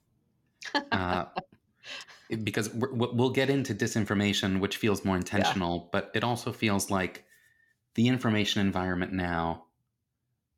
because we're, we'll get into disinformation, which feels more intentional, yeah. but it also feels like the information environment now